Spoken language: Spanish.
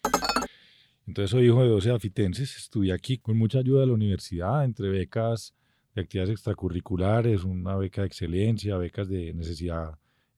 Entonces, soy hijo de 12 afitenses, estudié aquí con mucha ayuda de la universidad, entre becas de actividades extracurriculares, una beca de excelencia, becas de necesidad